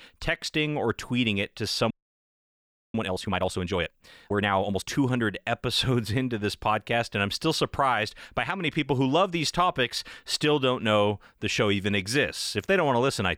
texting or tweeting it to someone else who might also enjoy it. We're now almost 200 episodes into this podcast, and I'm still surprised by how many people who love these topics still don't know the show even exists. If they don't want to listen, I